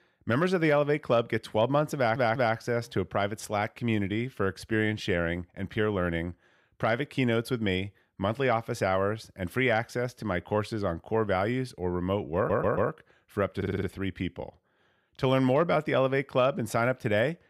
Members of the Elevate Club get 12 months of access to a private Slack community for experience sharing and peer learning, private keynotes with me monthly office hours and free access to my courses on core values or remote work for up to 3 people. To learn more about the Elevate Club and sign up today,